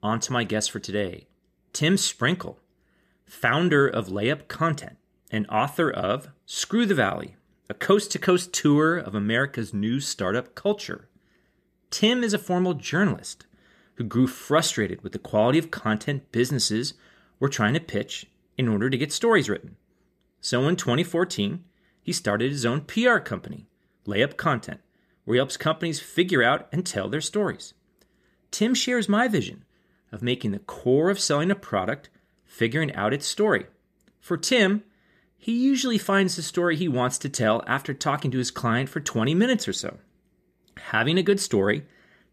on to my guest for today, Tim Sprinkle, founder of Layup Content and author of Screw the Valley, a coast to coast tour of America's new startup culture. Tim is a formal journalist who grew frustrated with the quality of content businesses were trying to pitch in order to get stories written. So in 2014, he started his own PR company, Layup Content. Where he helps companies figure out and tell their stories. Tim shares my vision of making the core of selling a product, figuring out its story. For Tim, he usually finds the story he wants to tell after talking to his client for 20 minutes or so. Having a good story,